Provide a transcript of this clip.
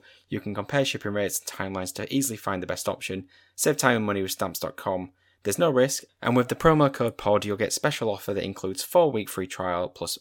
you can compare shipping rates and timelines to easily find the best option save time and money with stamps.com there's no risk and with the promo code pod you'll get special offer that includes 4 week free trial plus